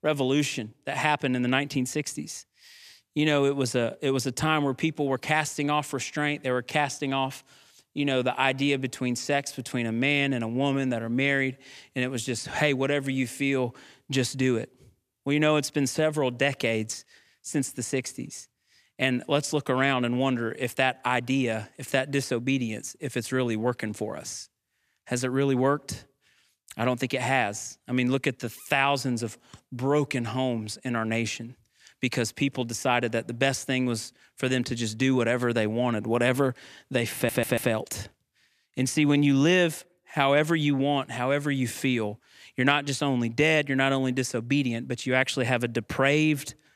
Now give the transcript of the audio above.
revolution that happened in the 1960s you know it was a it was a time where people were casting off restraint they were casting off you know the idea between sex between a man and a woman that are married and it was just hey whatever you feel just do it well you know it's been several decades since the 60s and let's look around and wonder if that idea, if that disobedience, if it's really working for us. Has it really worked? I don't think it has. I mean, look at the thousands of broken homes in our nation because people decided that the best thing was for them to just do whatever they wanted, whatever they felt. And see, when you live however you want, however you feel, you're not just only dead, you're not only disobedient, but you actually have a depraved